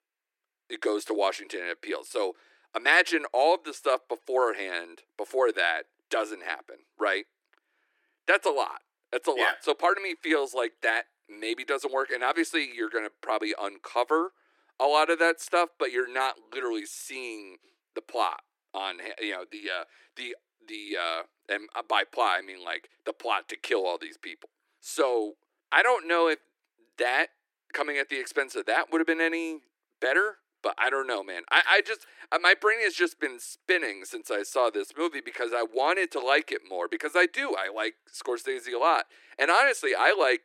it goes to Washington and appeals. So imagine all of the stuff beforehand before that doesn't happen, right? That's a lot. That's a yeah. lot. So, part of me feels like that maybe doesn't work. And obviously, you're going to probably uncover a lot of that stuff, but you're not literally seeing the plot on, you know, the, uh, the, the, uh, and by plot, I mean like the plot to kill all these people. So, I don't know if that coming at the expense of that would have been any better. But I don't know, man. I I just my brain has just been spinning since I saw this movie because I wanted to like it more because I do I like Scorsese a lot and honestly I